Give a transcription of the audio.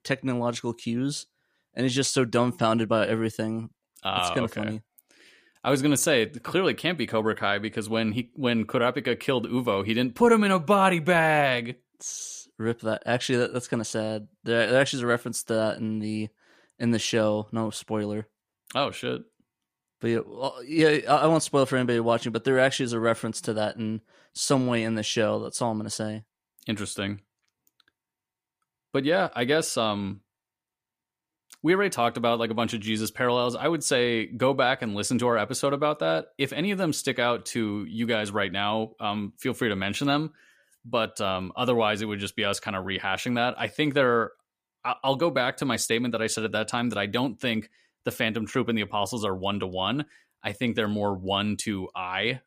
technological cues, and he's just so dumbfounded by everything. Uh, it's kind okay. of funny. I was gonna say, it clearly can't be Cobra Kai because when he when Kurapika killed Uvo, he didn't put him in a body bag. It's rip that actually that, that's kind of sad there, there actually is a reference to that in the in the show no spoiler oh shit but yeah well, yeah I, I won't spoil for anybody watching but there actually is a reference to that in some way in the show that's all i'm gonna say interesting but yeah i guess um we already talked about like a bunch of jesus parallels i would say go back and listen to our episode about that if any of them stick out to you guys right now um feel free to mention them but um, otherwise, it would just be us kind of rehashing that. I think there are I'll go back to my statement that I said at that time that I don't think the Phantom Troop and the Apostles are one to one. I think they're more one to i,